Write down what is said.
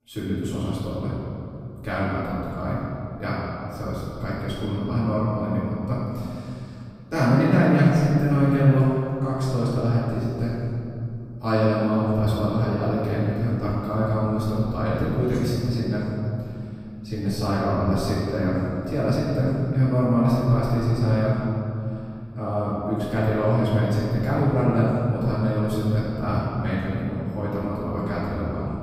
synnytysosastolle käymään totta kai. Ja se olisi, kaikki olisi kulunut vähän normaalimmin, mutta tämä meni näin ja sitten noin kello 12 lähdettiin sitten ajelemaan. Taisi olla vähän jälkeen, nyt ihan tarkkaa aikaa muista, mutta ajeltiin kuitenkin sitten sinne, sinne sairaalalle sitten ja siellä sitten ihan normaalisti päästiin sisään ja Uh, yksi kätilö ohjas meidät sitten käyrälle, mutta hän ei ollut sitten tämä meitä niin kuin hoitamaan tuleva kätilö, vaan